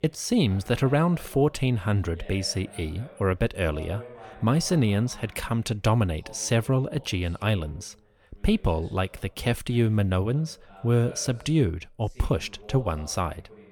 It seems that around 1400 BCE, or a bit earlier, Mycenaeans had come to dominate several Aegean islands. People like the Keftiu Minoans were subdued or pushed to one side.